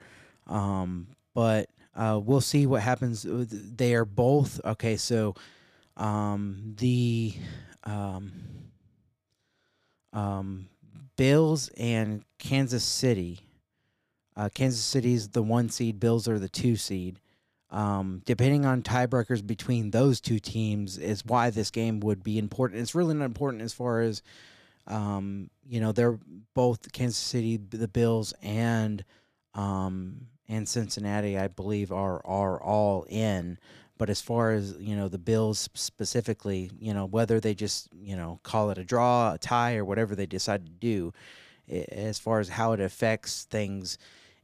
Um, but uh, we'll see what happens. They are both okay. So um, the um, um, Bills and Kansas City. Uh, Kansas City's the one seed bills are the two seed um, depending on tiebreakers between those two teams is why this game would be important it's really not important as far as um you know they're both Kansas City the bills and um and Cincinnati I believe are are all in but as far as you know the bills specifically you know whether they just you know call it a draw a tie or whatever they decide to do. As far as how it affects things